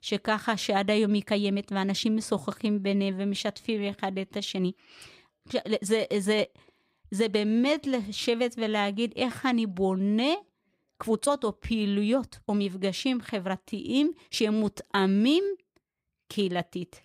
שככה, שעד היום היא קיימת, ואנשים משוחחים ביניהם ומשתפים אחד את השני. עכשיו, זה, זה, זה, זה באמת לשבת ולהגיד איך אני בונה קבוצות או פעילויות או מפגשים חברתיים שהם מותאמים קהילתית.